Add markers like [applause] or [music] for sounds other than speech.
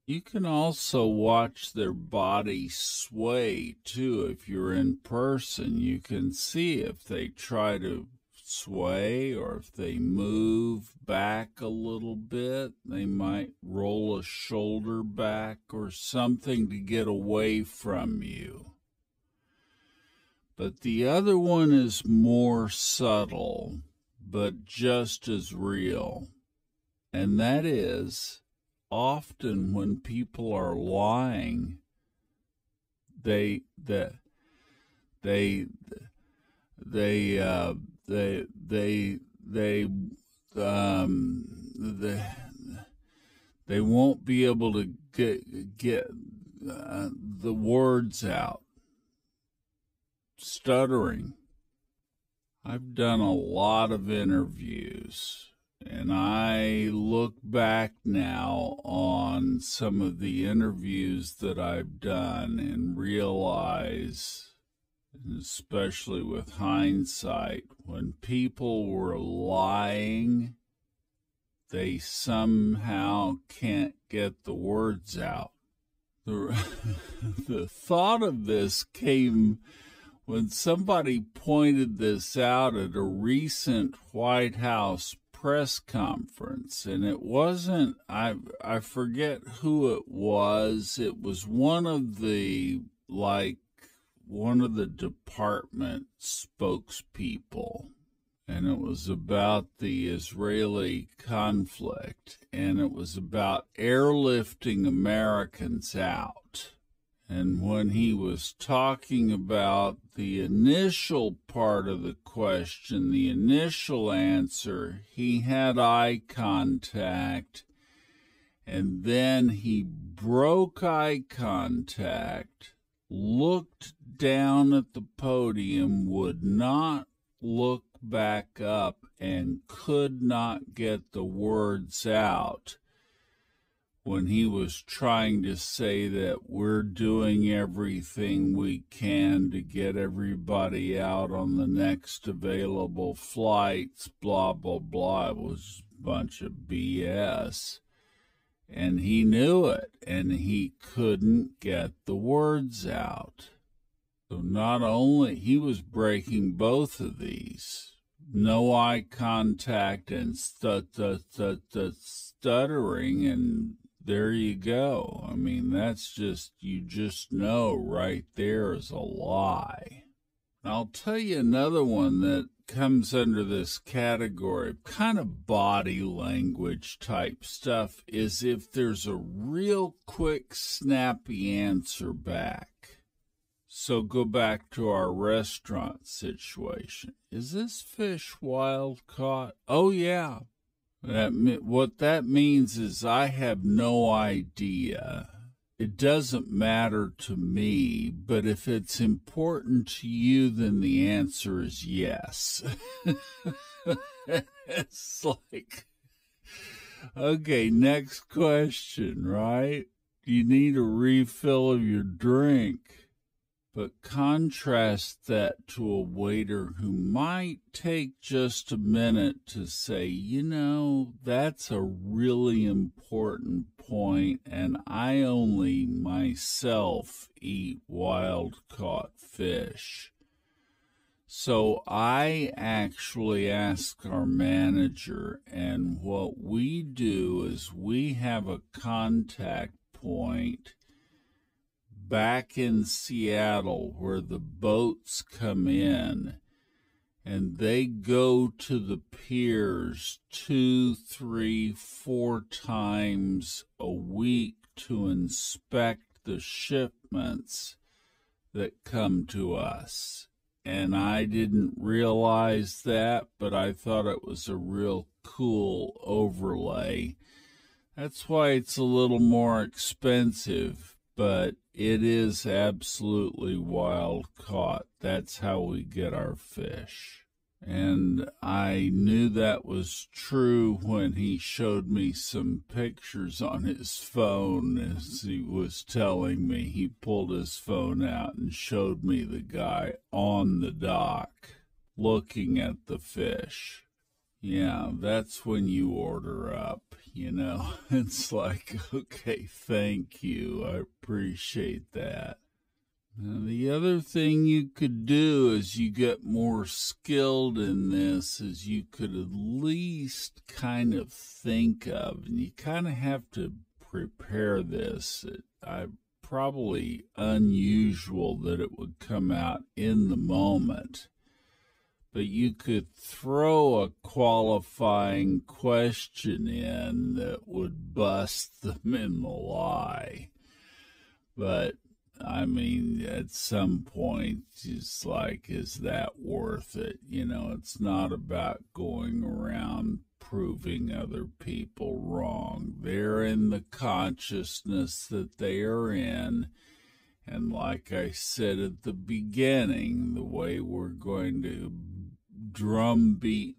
You can also watch their body sway too. If you're in person, you can see if they try to sway or if they move back a little bit. They might roll a shoulder back or something to get away from you. But the other one is more subtle, but just as real. And that is often when people are lying, they they they they uh, they they they, um, they they won't be able to get get uh, the words out, stuttering. I've done a lot of interviews. And I look back now on some of the interviews that I've done and realize, especially with hindsight, when people were lying, they somehow can't get the words out. The, the thought of this came when somebody pointed this out at a recent White House press conference, and it wasn't, I, I forget who it was. It was one of the like one of the department spokespeople, and it was about the Israeli conflict, and it was about airlifting Americans out. And when he was talking about the initial part of the question, the initial answer, he had eye contact. And then he broke eye contact, looked down at the podium, would not look back up, and could not get the words out. When he was trying to say that we're doing everything we can to get everybody out on the next available flights, blah, blah, blah, it was a bunch of BS. And he knew it, and he couldn't get the words out. So not only he was breaking both of these no eye contact and stu- stu- stu- stuttering and there you go i mean that's just you just know right there is a lie and i'll tell you another one that comes under this category of kind of body language type stuff is if there's a real quick snappy answer back so go back to our restaurant situation is this fish wild caught oh yeah that, what that means is i have no idea it doesn't matter to me but if it's important to you then the answer is yes [laughs] it's like Okay, next question, right? Do you need a refill of your drink? But contrast that to a waiter who might take just a minute to say, you know, that's a really important point, and I only myself eat wild caught fish. So I actually ask our manager, and what we do is we have a contact point back in Seattle where the boats come in, and they go to the piers two, three, four times a week to inspect the shipments that come to us. And I didn't realize that, but I thought it was a real cool overlay. That's why it's a little more expensive, but it is absolutely wild caught. That's how we get our fish. And I knew that was true when he showed me some pictures on his phone as he was telling me. He pulled his phone out and showed me the guy on the dock looking at the fish. Yeah, that's when you order up, you know? It's like, okay, thank you. I appreciate that. Now, the other thing you could do as you get more skilled in this is you could at least kind of think of, and you kind of have to prepare this. It's probably unusual that it would come out in the moment, but you could throw a qualifying question in that would bust them in the lie. But I mean, at some point, it's like, is that worth it? You know, it's not about going around proving other people wrong. They're in the consciousness that they are in. And like I said at the beginning, the way we're going to drum